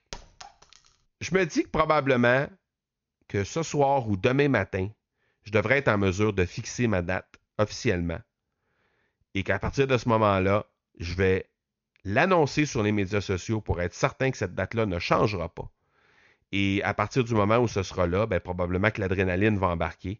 je me dis que probablement, que ce soir ou demain matin, je devrais être en mesure de fixer ma date officiellement. Et qu'à partir de ce moment-là, je vais l'annoncer sur les médias sociaux pour être certain que cette date-là ne changera pas. Et à partir du moment où ce sera là, ben, probablement que l'adrénaline va embarquer.